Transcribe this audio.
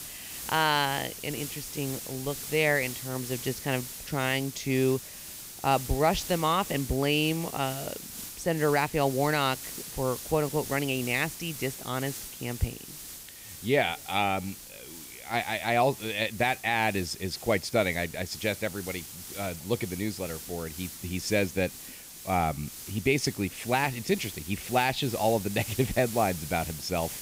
an interesting look there in terms of just kind of trying to. Uh, brush them off and blame uh, Senator Raphael Warnock for "quote unquote" running a nasty, dishonest campaign. Yeah, um, I, I, I all that ad is is quite stunning. I, I suggest everybody uh, look at the newsletter for it. He he says that um, he basically flash. It's interesting. He flashes all of the negative headlines about himself